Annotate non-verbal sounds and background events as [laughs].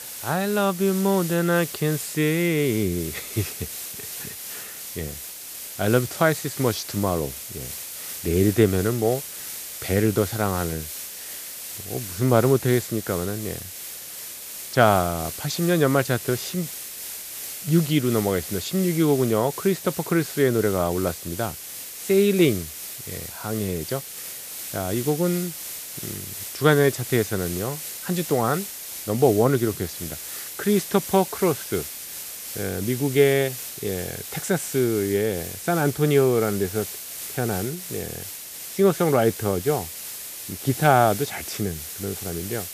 I love you more than I can see. [laughs] 예, I love you twice as much tomorrow. 예, 내일이 되면 은 뭐, 배를 더 사랑하는. 뭐 무슨 말을 못하겠습니까? 예. 자, 80년 연말차트 16위로 넘어가겠습니다. 16위곡은 크리스토퍼 크리스의 노래가 올랐습니다. 세일링 예, 항해죠. 아, 이 곡은 음, 주간의 차트에서는 한주 동안 넘버 원을 기록했습니다. 크리스토퍼 크로스 예, 미국의 예, 텍사스의 산 안토니오라는 데서 태어난 예, 싱어송 라이터죠. 기타도 잘 치는 그런 사람인데요.